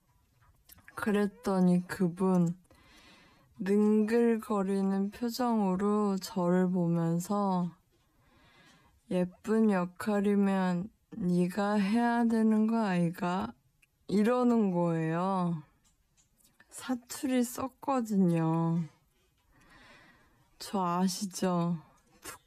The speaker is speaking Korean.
그랬더니 그분 능글거리는 표정으로 저를 보면서 예쁜 역할이면 네가 해야 되는 거 아이가? 이러는 거예요. 사투리 썼거든요. 저 아시죠?